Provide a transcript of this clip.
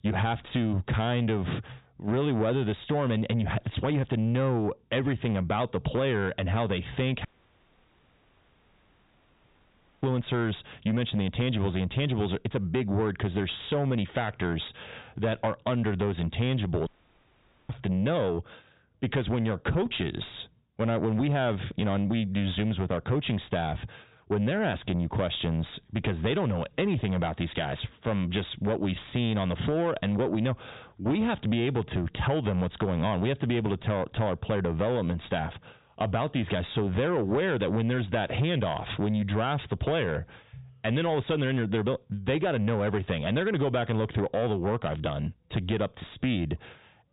you have to kind of really weather the storm and, and you it's ha- why you have to know everything about the player and how they think how influencers you mentioned the intangibles the intangibles are, it's a big word because there's so many factors that are under those intangibles have to know because when your coaches when I when we have you know and we do zooms with our coaching staff when they're asking you questions because they don't know anything about these guys from just what we've seen on the floor and what we know we have to be able to tell them what's going on we have to be able to tell our, tell our player development staff about these guys so they're aware that when there's that handoff when you draft the player and then all of a sudden they're in your their, they got to know everything and they're going to go back and look through all the work i've done to get up to speed